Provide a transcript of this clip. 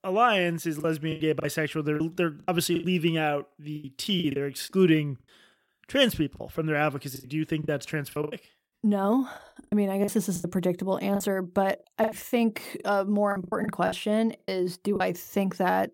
Alliance is lesbian, gay, bisexual. They're, they're obviously leaving out the T, they're excluding trans people from their advocacy. Do you think that's transphobic? No. I mean, I guess this is a predictable answer, but I think a more important question is do I think that